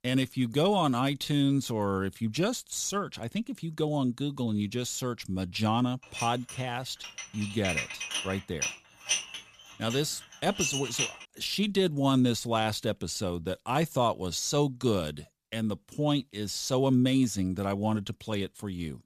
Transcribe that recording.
and if you go on itunes or if you just search i think if you go on google and you just search majana podcast you get it right there now this episode so she did one this last episode that i thought was so good and the point is so amazing that i wanted to play it for you